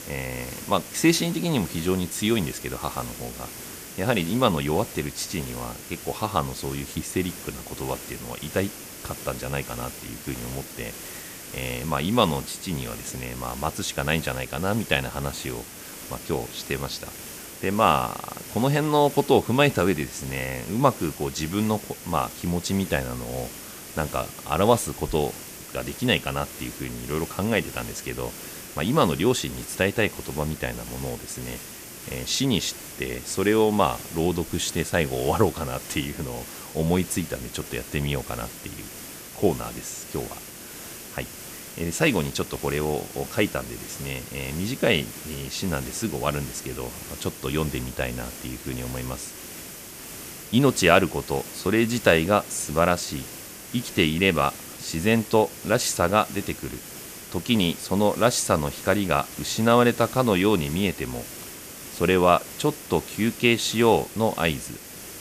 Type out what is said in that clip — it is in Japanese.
えーまあ、精神的にも非常に強いんですけど、母の方が。やはり今の弱ってる父には結構母のそういうヒステリックな言葉っていうのは痛かったんじゃないかなっていうふうに思って、今の父にはですね、まあ、待つしかないんじゃないかな、みたいな話を今日してました。で、まあ、この辺のことを踏まえた上でですね、うまく自分の気持ちみたいなのをなんか表すことができないかなっていうふうにいろいろ考えてたんですけど、今の両親に伝えたい言葉みたいなものをですね、死にして、それを朗読して最後終わろうかなっていうのを思いついたんで、ちょっとやってみようかなっていうコーナーです、今日は。はい。最後にちょっとこれを書いたんでですね、えー、短い詩なんですぐ終わるんですけど、ちょっと読んでみたいなっていうふうに思います。命あること、それ自体が素晴らしい。生きていれば自然とらしさが出てくる。時にそのらしさの光が失われたかのように見えても、それはちょっと休憩しようの合図